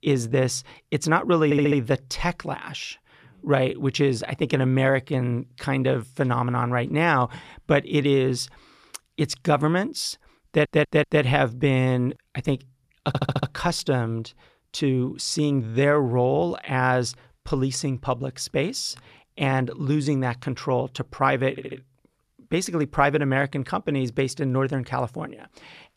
is this it's not really the tech lash, right? Which is I think an American kind of phenomenon right now, but it is it's governments that have been, I think, accustomed to seeing their role as policing public space. And losing that control to private, basically private American companies based in Northern California.